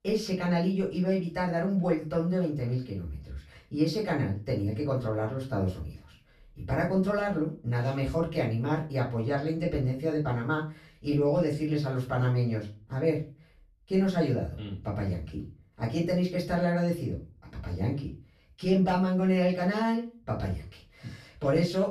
Ese canalillo iba a evitar dar un vueltón de 20.000 kilómetros. Y ese canal tenía que controlar los Estados Unidos. Y para controlarlo, nada mejor que animar y apoyar la independencia de Panamá y luego decirles a los panameños, a ver, ¿quién os ha ayudado? Mm. Papá Yankee. ¿A quién tenéis que estarle agradecido? A Papá Yankee. ¿Quién va a mangoner al canal? Papá Yankee. Por eso,